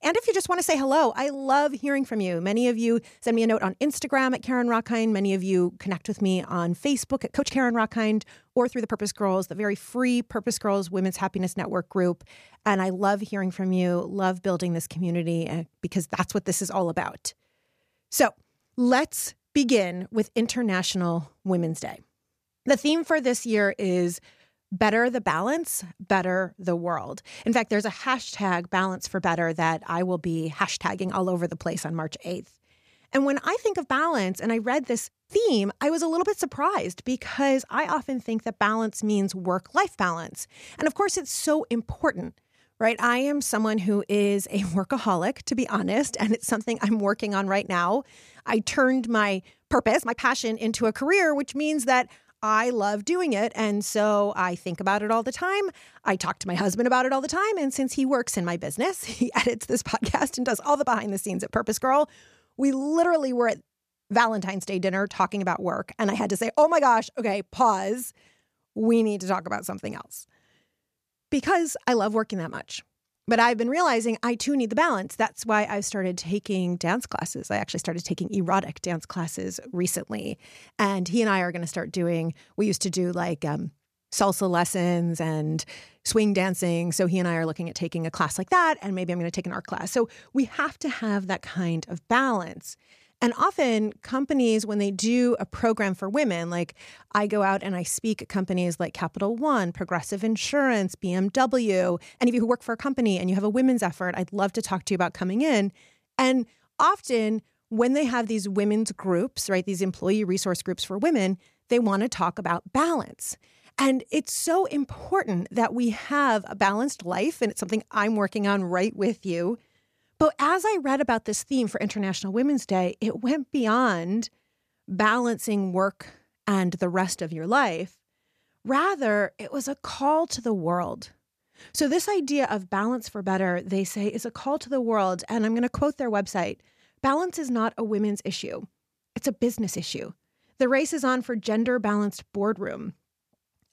And if you just want to say hello, I love hearing from you. Many of you send me a note on Instagram at Karen Rockhind. Many of you connect with me on Facebook at Coach Karen Rockhind or through the Purpose Girls, the very free Purpose Girls Women's Happiness Network group. And I love hearing from you, love building this community because that's what this is all about. So let's. Begin with International Women's Day. The theme for this year is better the balance, better the world. In fact, there's a hashtag balance for better that I will be hashtagging all over the place on March 8th. And when I think of balance and I read this theme, I was a little bit surprised because I often think that balance means work life balance. And of course, it's so important. Right. I am someone who is a workaholic, to be honest. And it's something I'm working on right now. I turned my purpose, my passion into a career, which means that I love doing it. And so I think about it all the time. I talk to my husband about it all the time. And since he works in my business, he edits this podcast and does all the behind the scenes at Purpose Girl. We literally were at Valentine's Day dinner talking about work. And I had to say, oh my gosh, okay, pause. We need to talk about something else. Because I love working that much. But I've been realizing I too need the balance. That's why I've started taking dance classes. I actually started taking erotic dance classes recently. And he and I are gonna start doing, we used to do like um, salsa lessons and swing dancing. So he and I are looking at taking a class like that. And maybe I'm gonna take an art class. So we have to have that kind of balance. And often, companies, when they do a program for women, like I go out and I speak at companies like Capital One, Progressive Insurance, BMW, any of you who work for a company and you have a women's effort, I'd love to talk to you about coming in. And often, when they have these women's groups, right, these employee resource groups for women, they want to talk about balance. And it's so important that we have a balanced life. And it's something I'm working on right with you. But as I read about this theme for International Women's Day, it went beyond balancing work and the rest of your life. Rather, it was a call to the world. So, this idea of balance for better, they say, is a call to the world. And I'm going to quote their website balance is not a women's issue, it's a business issue. The race is on for gender balanced boardroom.